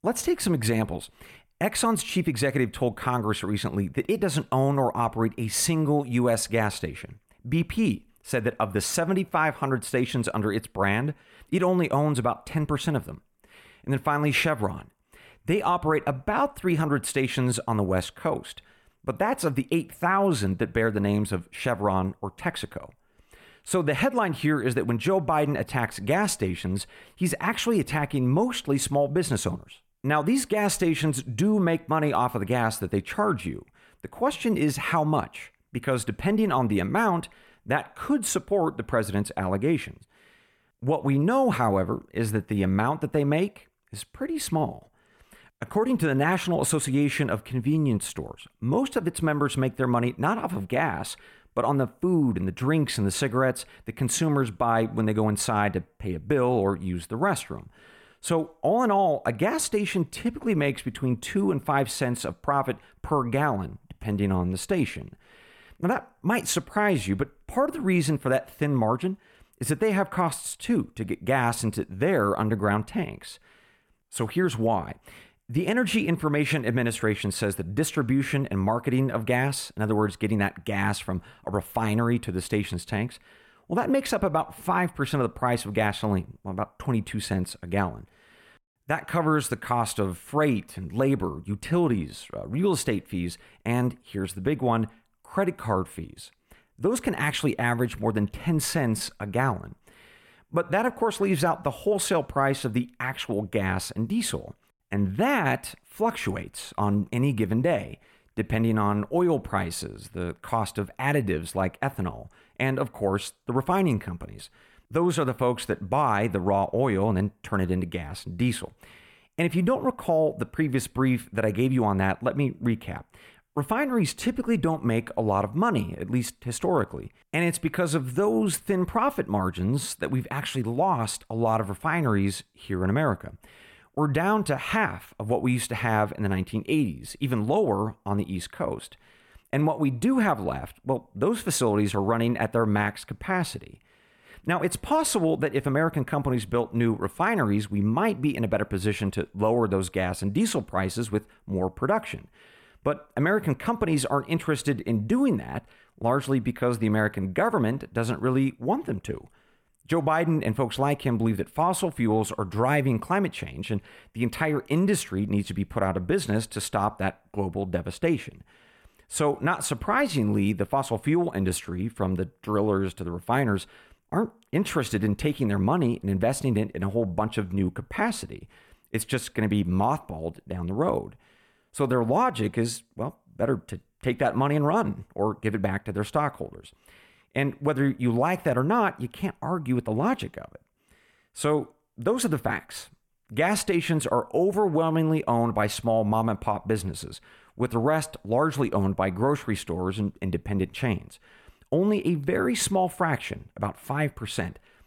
Let's take some examples. Exxon's chief executive told Congress recently that it doesn't own or operate a single U.S. gas station. BP said that of the 7,500 stations under its brand, it only owns about 10% of them. And then finally, Chevron. They operate about 300 stations on the West Coast, but that's of the 8,000 that bear the names of Chevron or Texaco. So the headline here is that when Joe Biden attacks gas stations, he's actually attacking mostly small business owners. Now, these gas stations do make money off of the gas that they charge you. The question is how much, because depending on the amount, that could support the president's allegations. What we know, however, is that the amount that they make is pretty small. According to the National Association of Convenience Stores, most of its members make their money not off of gas, but on the food and the drinks and the cigarettes that consumers buy when they go inside to pay a bill or use the restroom. So, all in all, a gas station typically makes between two and five cents of profit per gallon, depending on the station. Now, that might surprise you, but part of the reason for that thin margin is that they have costs too to get gas into their underground tanks. So, here's why. The Energy Information Administration says that distribution and marketing of gas, in other words, getting that gas from a refinery to the station's tanks, well, that makes up about 5% of the price of gasoline, about 22 cents a gallon. That covers the cost of freight and labor, utilities, real estate fees, and here's the big one credit card fees. Those can actually average more than 10 cents a gallon. But that, of course, leaves out the wholesale price of the actual gas and diesel. And that fluctuates on any given day. Depending on oil prices, the cost of additives like ethanol, and of course, the refining companies. Those are the folks that buy the raw oil and then turn it into gas and diesel. And if you don't recall the previous brief that I gave you on that, let me recap. Refineries typically don't make a lot of money, at least historically. And it's because of those thin profit margins that we've actually lost a lot of refineries here in America. We're down to half of what we used to have in the 1980s, even lower on the East Coast. And what we do have left, well, those facilities are running at their max capacity. Now, it's possible that if American companies built new refineries, we might be in a better position to lower those gas and diesel prices with more production. But American companies aren't interested in doing that, largely because the American government doesn't really want them to. Joe Biden and folks like him believe that fossil fuels are driving climate change and the entire industry needs to be put out of business to stop that global devastation. So, not surprisingly, the fossil fuel industry, from the drillers to the refiners, aren't interested in taking their money and investing it in a whole bunch of new capacity. It's just going to be mothballed down the road. So, their logic is well, better to take that money and run or give it back to their stockholders. And whether you like that or not, you can't argue with the logic of it. So, those are the facts. Gas stations are overwhelmingly owned by small mom and pop businesses, with the rest largely owned by grocery stores and independent chains. Only a very small fraction, about